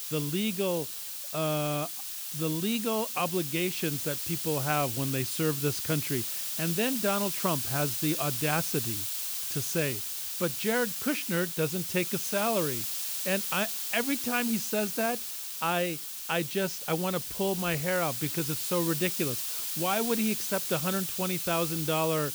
the legal uh, the legal obligations that people have when they serve this country, and then Donald Trump has the audacity to say, "But Jared Kushner doesn't take a salary." And I, every time he says that, I, I just, I want to pull my hair out because it's so ridiculous. Why would he accept a hundred twenty thousand dollar